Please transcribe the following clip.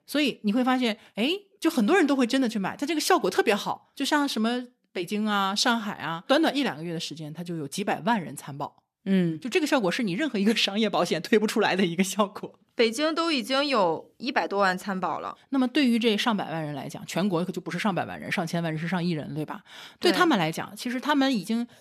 ，所以你会发现，诶、哎，就很多人都会真的去买，它这个效果特别好，就像什么北京啊、上海啊，短短一两个月的时间，它就有几百万人参保，嗯，就这个效果是你任何一个商业保险推不出来的一个效果。北京都已经有一百多万参保了。那么对于这上百万人来讲，全国可就不是上百万人、上千万人，是上亿人，对吧对？对他们来讲，其实他们已经